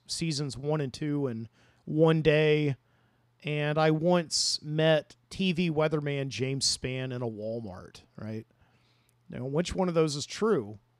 seasons one and two, and one day, and I once met TV weatherman James Span in a Walmart, right? Now, which one of those is true,